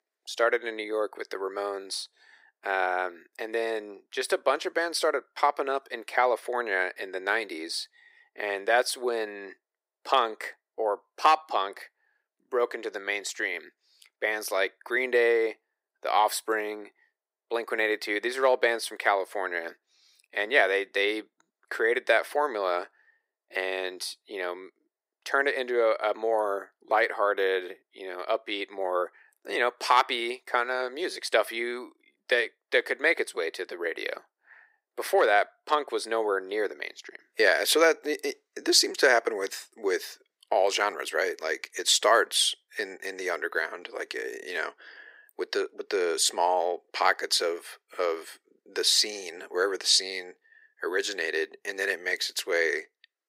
started in New York with the Ramones um, and then just a bunch of bands started popping up in California in the 90s and that's when Punk or pop punk broke into the mainstream. Bands like Green Day, The Offspring, Blink One Eighty Two. These are all bands from California, and yeah, they they created that formula and you know turned it into a, a more lighthearted, you know, upbeat, more you know poppy kind of music stuff. You that that could make its way to the radio before that punk was nowhere near the mainstream yeah so that it, it, this seems to happen with with all genres right like it starts in in the underground like a, you know with the with the small pockets of of the scene wherever the scene originated and then it makes its way